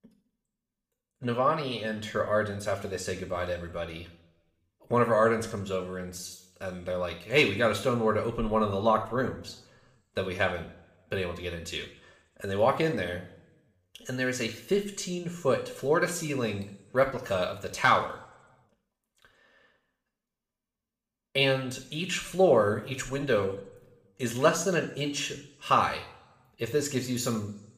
Navani and her Ardents, after they say goodbye to everybody, one of her Ardents comes over and, and they're like, hey, we got a stone to open one of the locked rooms that we haven't been able to get into. And they walk in there and there's a 15 foot floor to ceiling replica of the tower. And each floor, each window is less than an inch high. If this gives you some